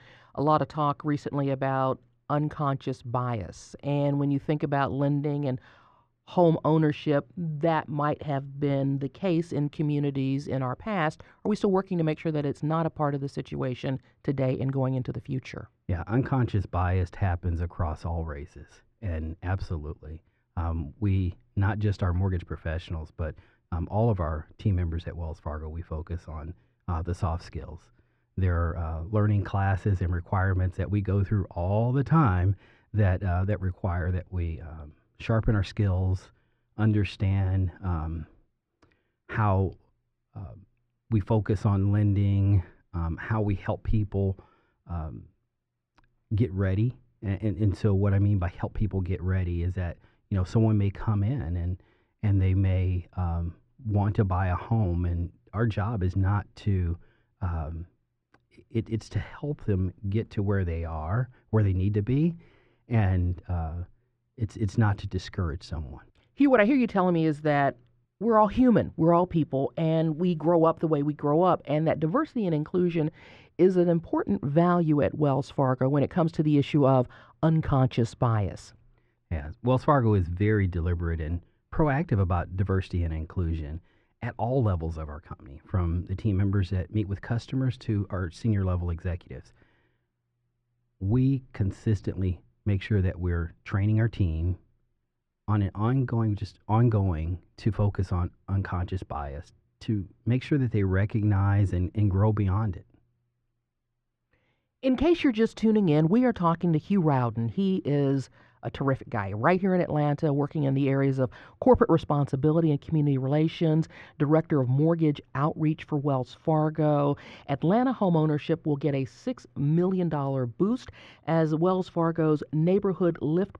a lot of talk recently about unconscious bias, and when you think about lending and home ownership that might have been the case in communities in our past are we still working to make sure that it's not a part of the situation today and going into the future yeah unconscious bias happens across all races and absolutely um, we not just our mortgage professionals but um, all of our team members at Wells Fargo we focus on uh, the soft skills there are uh, learning classes and requirements that we go through all the time that uh, that require that we um, Sharpen our skills. Understand um, how uh, we focus on lending. Um, how we help people um, get ready. And, and, and so, what I mean by help people get ready is that you know someone may come in and and they may um, want to buy a home. And our job is not to um, it, it's to help them get to where they are, where they need to be, and. Uh, it's, it's not to discourage someone. Hugh, what I hear you telling me is that we're all human, we're all people, and we grow up the way we grow up, and that diversity and inclusion is an important value at Wells Fargo when it comes to the issue of unconscious bias. Yeah, Wells Fargo is very deliberate and proactive about diversity and inclusion at all levels of our company from the team members that meet with customers to our senior level executives. We consistently Make sure that we're training our team on an ongoing, just ongoing, to focus on unconscious bias, to make sure that they recognize and, and grow beyond it in case you're just tuning in we are talking to hugh rowden he is a terrific guy right here in atlanta working in the areas of corporate responsibility and community relations director of mortgage outreach for wells fargo atlanta homeownership will get a $6 million boost as wells fargo's neighborhood lift